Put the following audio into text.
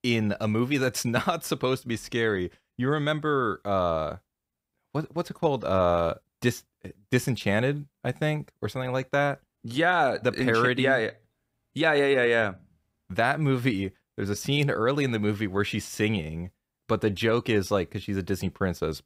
in a movie that's not supposed to be scary. You remember, uh... What, what's it called? Uh Dis- Disenchanted, I think? Or something like that? Yeah. The parody? It, yeah, yeah. yeah, yeah, yeah, yeah. That movie... There's a scene early in the movie where she's singing, but the joke is like because she's a Disney princess,